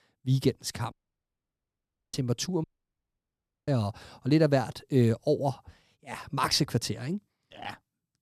weekendens kamp, temperaturen historier, og, og lidt af hvert øh, over ja, maksekvartering.